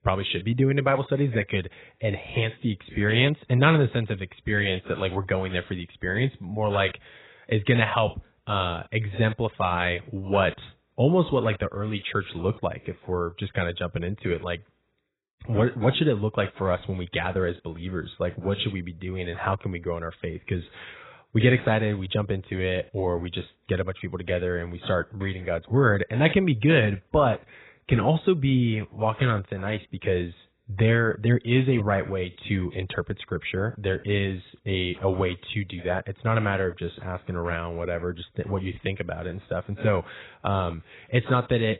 probably should be doing in Bible studies that could enhance the experience and not in the sense of experience that like we're going there for the experience, but more like is going to help uh exemplify what almost what like the early church looked like if we're just kind of jumping into it like what what should it look like for us when we gather as believers like what should we be doing and how can we grow in our faith because we get excited we jump into it or we just get a bunch of people together and we start reading God's word and that can be good but can also be walking on thin ice because there, there is a right way to interpret scripture there is a, a way to do that it's not a matter of just asking around whatever just th- what you think about it and stuff and so um, it's not that it